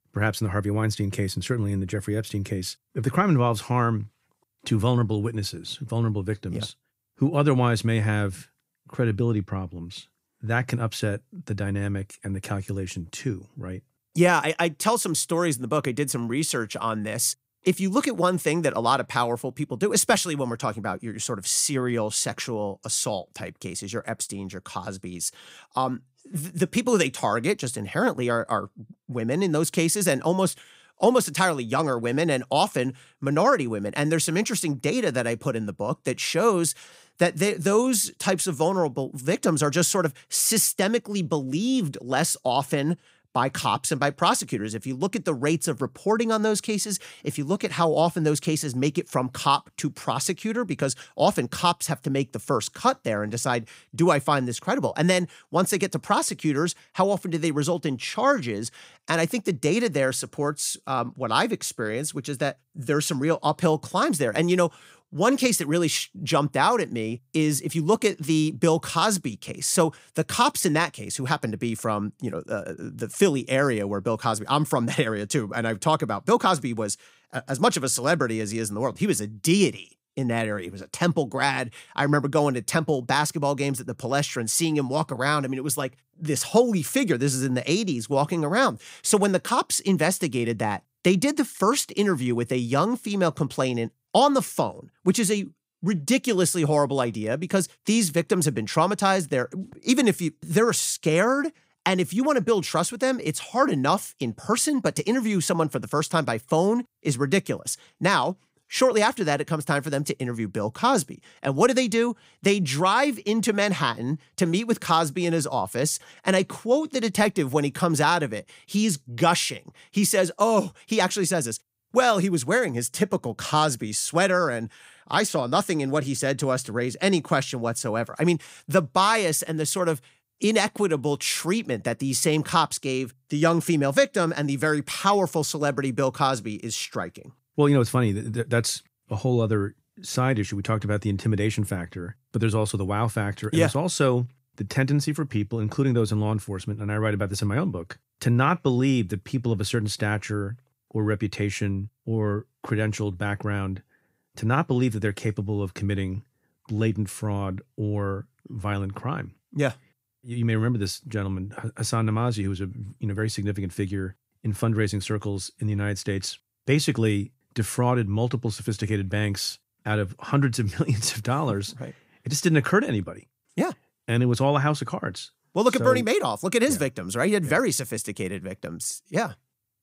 perhaps in the harvey weinstein case and certainly in the jeffrey epstein case if the crime involves harm to vulnerable witnesses vulnerable victims yeah. who otherwise may have credibility problems that can upset the dynamic and the calculation too right yeah I, I tell some stories in the book i did some research on this if you look at one thing that a lot of powerful people do especially when we're talking about your sort of serial sexual assault type cases your epsteins your cosbys um, the, the people who they target just inherently are, are women in those cases and almost Almost entirely younger women and often minority women. And there's some interesting data that I put in the book that shows that they, those types of vulnerable victims are just sort of systemically believed less often. By cops and by prosecutors. If you look at the rates of reporting on those cases, if you look at how often those cases make it from cop to prosecutor, because often cops have to make the first cut there and decide, do I find this credible? And then once they get to prosecutors, how often do they result in charges? And I think the data there supports um, what I've experienced, which is that there's some real uphill climbs there. And you know, one case that really sh- jumped out at me is if you look at the Bill Cosby case. So the cops in that case, who happened to be from you know uh, the Philly area where Bill Cosby, I'm from that area too, and I talk about Bill Cosby was a- as much of a celebrity as he is in the world. He was a deity in that area. He was a Temple grad. I remember going to Temple basketball games at the Palestra and seeing him walk around. I mean, it was like this holy figure. This is in the '80s, walking around. So when the cops investigated that, they did the first interview with a young female complainant on the phone which is a ridiculously horrible idea because these victims have been traumatized they're even if you they're scared and if you want to build trust with them it's hard enough in person but to interview someone for the first time by phone is ridiculous now shortly after that it comes time for them to interview bill cosby and what do they do they drive into manhattan to meet with cosby in his office and i quote the detective when he comes out of it he's gushing he says oh he actually says this well, he was wearing his typical Cosby sweater, and I saw nothing in what he said to us to raise any question whatsoever. I mean, the bias and the sort of inequitable treatment that these same cops gave the young female victim and the very powerful celebrity Bill Cosby is striking. Well, you know, it's funny. That's a whole other side issue. We talked about the intimidation factor, but there's also the wow factor. And yeah. there's also the tendency for people, including those in law enforcement, and I write about this in my own book, to not believe that people of a certain stature or reputation or credentialed background to not believe that they're capable of committing blatant fraud or violent crime. Yeah. You, you may remember this gentleman, Hassan Namazi, who was a you know, very significant figure in fundraising circles in the United States, basically defrauded multiple sophisticated banks out of hundreds of millions of dollars. Right. It just didn't occur to anybody. Yeah. And it was all a house of cards. Well look so, at Bernie Madoff. Look at his yeah. victims, right? He had yeah. very sophisticated victims. Yeah.